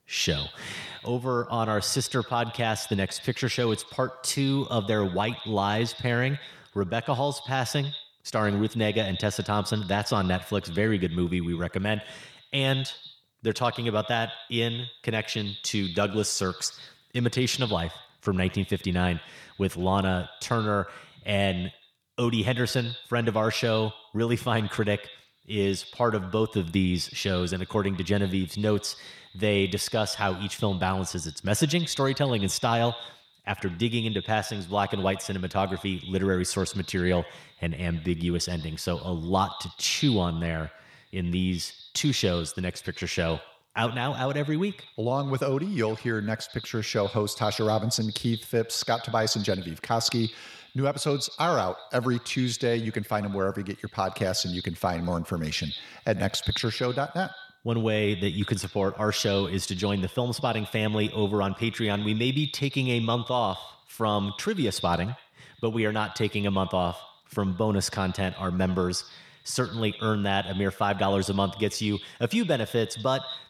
show. Over on our sister podcast, The Next Picture Show, it's part two of their White Lies pairing Rebecca Hall's Passing, starring Ruth Nega and Tessa Thompson. That's on Netflix. Very good movie. We recommend. And they're talking about that in connection to Douglas Sirk's Imitation of Life from 1959 with Lana Turner and Odie Henderson, friend of our show, really fine critic, is part of both of these shows. And according to Genevieve's notes, they discuss how each film balances its messaging, storytelling, and style after digging into passing's black and white cinematography, literary source material, and ambiguous endings. So a lot to chew on there in these. Two shows, The Next Picture Show, out now, out every week. Along with Odie, you'll hear Next Picture Show host Tasha Robinson, Keith Phipps, Scott Tobias, and Genevieve Koski. New episodes are out every Tuesday. You can find them wherever you get your podcasts, and you can find more information at nextpictureshow.net. One way that you can support our show is to join the Film Spotting family over on Patreon. We may be taking a month off from trivia spotting, but we are not taking a month off. From bonus content, our members certainly earn that. A mere $5 a month gets you a few benefits, but